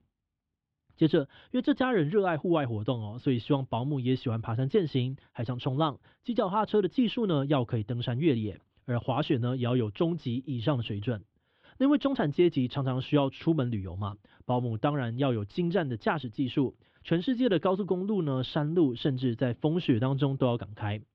。接着，因为这家人热爱户外活动哦，所以希望保姆也喜欢爬山、践行、海上冲浪、机脚踏车的技术呢，要可以登山越野，而滑雪呢，也要有中级以上的水准。那因为中产阶级常常需要出门旅游嘛，保姆当然要有精湛的驾驶技术。全世界的高速公路呢、山路，甚至在风雪当中都要赶开